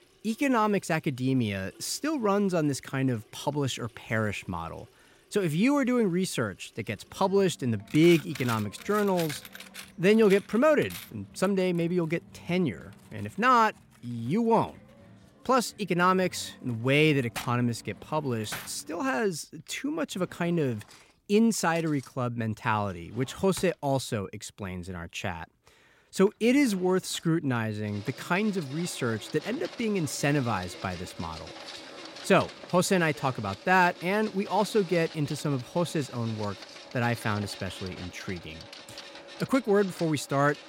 Economics academia still runs on this kind of publish or perish model. So, if you are doing research that gets published in the big economics journals, then you'll get promoted. And someday, maybe you'll get tenure. And if not, you won't. Plus, economics and the way that economists get published still has too much of a kind of insidery club mentality, which Jose also explains in our chat. So, it is worth scrutinizing the kinds of research that end up being incentivized by this model. So, Jose and I talk about that, and we also get into some of Jose's own work that I found especially intriguing. A quick word before we start